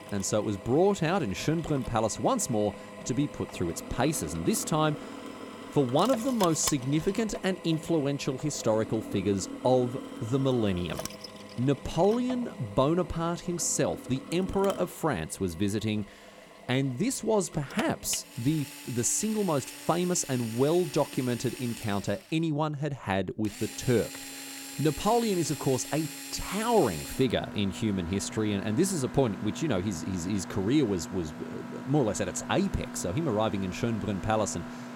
and so it was brought out in Schönbrunn Palace once more to be put through its paces, and this time. For one of the most significant and influential historical figures of the millennium, Napoleon Bonaparte himself, the Emperor of France, was visiting, and this was perhaps the, the single most famous and well documented encounter anyone had had with the Turk. Napoleon is, of course, a towering figure in human history, and, and this is a point at which you know his, his his career was was more or less at its apex. So him arriving in Schönbrunn Palace and,